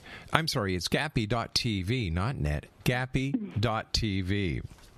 i'm sorry it's gappy.tv not net gappy.tv